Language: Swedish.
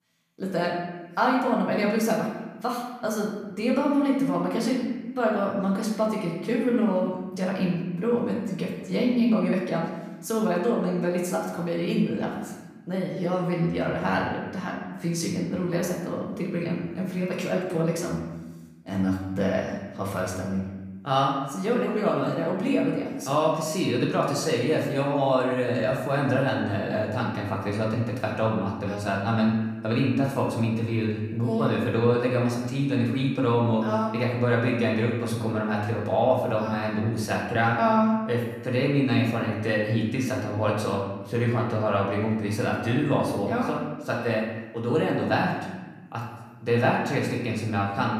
lite arg på honom. Eller jag blev så bara. va? Alltså det behöver man väl inte vara, man kanske... Bara gå, man bara tycker det är kul att göra impro med ett gött gäng en gång i veckan. Så var jag då, men väldigt snabbt kom jag ju in i att nej, jag vill göra det här. Det här finns ju ingen roligare sätt att tillbringa en, en fredag kväll på. Liksom. Än att äh, ha föreställning. Ja. Så jag ja, med det och, och blev det. Så. Ja, precis. det är bra att du säger. För jag har, jag får ändra den äh, tanken faktiskt. Jag tänkte tvärtom att det var ja. så att. Jag vill inte att folk som inte vill gå nu... Oh. för då lägger Jag massa tid och energi på dem. och ja. Vi kanske börjar bygga en grupp och så kommer de här tre hoppa de av. Ja. Ja. Det är mina erfarenheter hittills att det har varit så. Så det är Skönt att höra och bli motbevisad att du var så också. Ja. Så och Då är det ändå värt... Att det är värt tre stycken som jag kan...